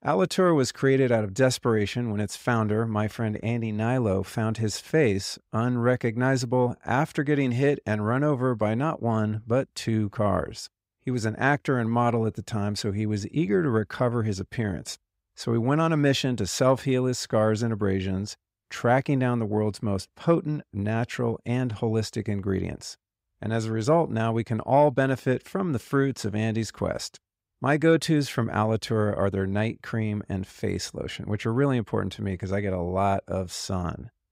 Alatur was created out of desperation when its founder, my friend Andy Nilo, found his face unrecognizable after getting hit and run over by not one, but two cars. He was an actor and model at the time, so he was eager to recover his appearance. So he went on a mission to self heal his scars and abrasions, tracking down the world's most potent, natural, and holistic ingredients. And as a result, now we can all benefit from the fruits of Andy's quest. My go-tos from Alatura are their night cream and face lotion, which are really important to me because I get a lot of sun,